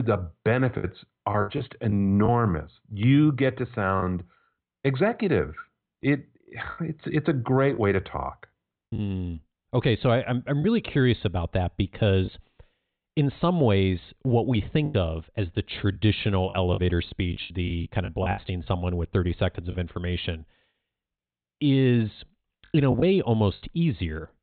the benefits are just enormous. You get to sound executive. It, it's, it's a great way to talk. Mm. Okay. So I, I'm, I'm really curious about that because, in some ways, what we think of as the traditional elevator speech, the kind of blasting someone with 30 seconds of information, is in a way almost easier